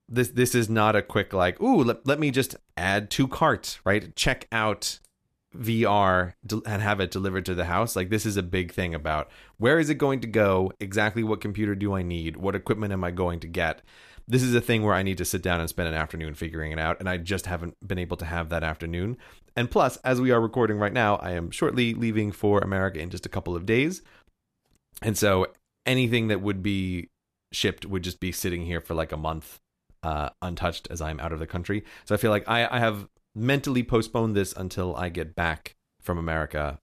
This This is not a quick, like, ooh, let, let me just add two carts, right? Check out VR and have it delivered to the house. Like, this is a big thing about where is it going to go? Exactly what computer do I need? What equipment am I going to get? This is a thing where I need to sit down and spend an afternoon figuring it out. And I just haven't been able to have that afternoon. And plus, as we are recording right now, I am shortly leaving for America in just a couple of days. And so anything that would be shipped would just be sitting here for like a month uh, untouched as I'm out of the country. So I feel like I, I have mentally postponed this until I get back from America